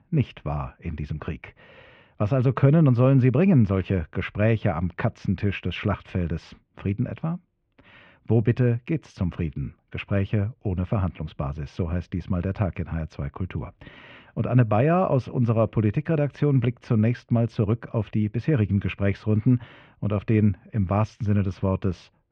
nicht wahr in diesem Krieg. Was also können und sollen Sie bringen, solche Gespräche am Katzentisch des Schlachtfeldes? Frieden etwa? Wo bitte geht's zum Frieden? Gespräche ohne Verhandlungsbasis. So heißt diesmal der Tag in HR2 Kultur. Und Anne Bayer aus unserer Politikredaktion blickt zunächst mal zurück auf die bisherigen Gesprächsrunden und auf den, im wahrsten Sinne des Wortes,